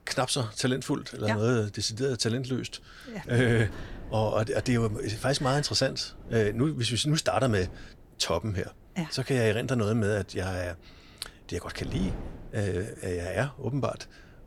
knap så talentfuldt, eller ja. noget decideret talentløst. Ja. Æ, og, og det er jo faktisk meget interessant. Æ, nu, hvis vi nu starter med toppen her, ja. så kan jeg erindre noget med, at jeg er det, jeg godt kan lide, at jeg er åbenbart.